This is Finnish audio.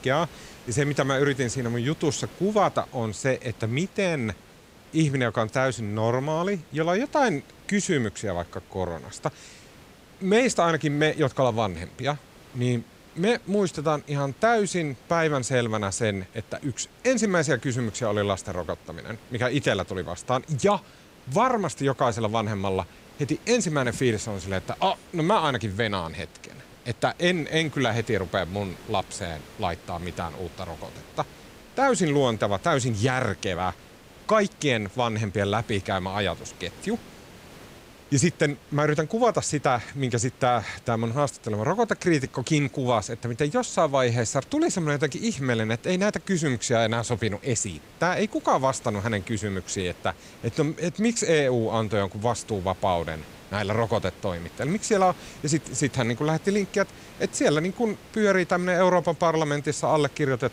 Ja se, mitä mä yritin siinä mun jutussa kuvata, on se, että miten ihminen, joka on täysin normaali, jolla on jotain kysymyksiä vaikka koronasta, meistä ainakin me, jotka ollaan vanhempia, niin me muistetaan ihan täysin päivän selvänä sen, että yksi ensimmäisiä kysymyksiä oli lasten rokottaminen, mikä itsellä tuli vastaan. Ja Varmasti jokaisella vanhemmalla heti ensimmäinen fiilis on silleen, että oh, no mä ainakin venaan hetken, että en, en kyllä heti rupea mun lapseen laittaa mitään uutta rokotetta. Täysin luontava, täysin järkevä, kaikkien vanhempien läpikäymä ajatusketju. Ja sitten mä yritän kuvata sitä, minkä sitten tämä mun haastattelema rokotekriitikkokin kuvasi, että miten jossain vaiheessa tuli semmoinen jotenkin ihmeellinen, että ei näitä kysymyksiä enää sopinut esittää. Ei kukaan vastannut hänen kysymyksiin, että, että, no, että miksi EU antoi jonkun vastuuvapauden näillä rokotetoimittajilla? Ja sitten sit hän niin lähetti linkkiä, että siellä niin kuin pyörii tämmöinen Euroopan parlamentissa